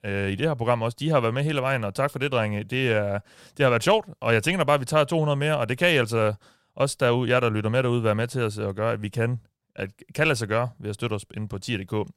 øh, i det her program, også, de har været med hele vejen. Og tak for det, drenge. Det, er, det har været sjovt. Og jeg tænker da bare, at vi tager 200 mere. Og det kan I altså også, jer der lytter med derude, være med til at og gøre, at vi kan at, kan lade sig gøre ved at støtte os inde på 10.000. Øh,